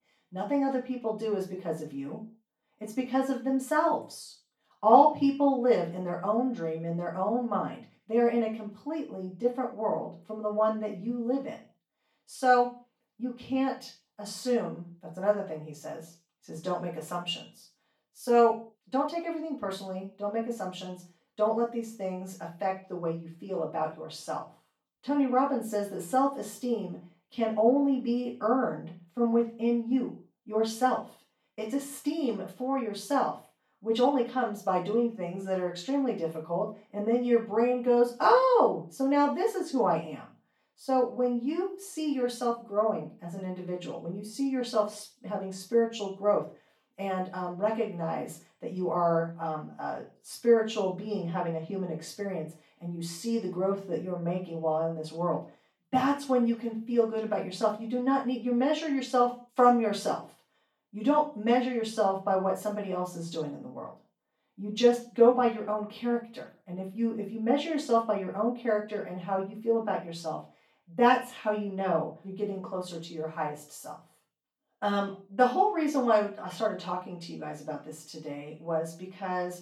Nothing other people do is because of you, it's because of themselves. All people live in their own dream, in their own mind. They are in a completely different world from the one that you live in. So you can't assume that's another thing he says says don't make assumptions. So, don't take everything personally, don't make assumptions, don't let these things affect the way you feel about yourself. Tony Robbins says that self-esteem can only be earned from within you, yourself. It's esteem for yourself which only comes by doing things that are extremely difficult and then your brain goes, "Oh, so now this is who I am." so when you see yourself growing as an individual when you see yourself having spiritual growth and um, recognize that you are um, a spiritual being having a human experience and you see the growth that you're making while in this world that's when you can feel good about yourself you do not need you measure yourself from yourself you don't measure yourself by what somebody else is doing in the world you just go by your own character. And if you, if you measure yourself by your own character and how you feel about yourself, that's how you know you're getting closer to your highest self. Um, the whole reason why I started talking to you guys about this today was because